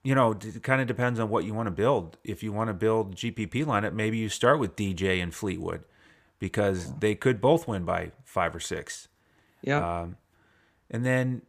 you know, it kind of depends on what you want to build. If you want to build GPP lineup, maybe you start with DJ and Fleetwood because yeah. they could both win by five or six. Yeah. Um, and then